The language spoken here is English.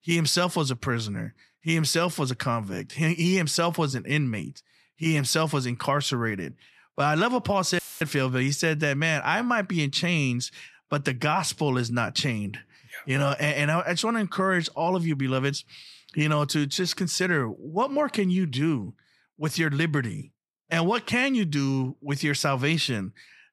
He himself was a prisoner, he himself was a convict, he, he himself was an inmate, he himself was incarcerated. But I love what Paul said, Phil. But he said that man I might be in chains, but the gospel is not chained. Yeah. You know, and, and I just want to encourage all of you, beloveds, you know, to just consider what more can you do with your liberty, and what can you do with your salvation.